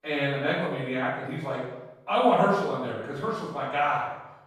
and a megalomaniac and he's like i want herschel in there because herschel's my guy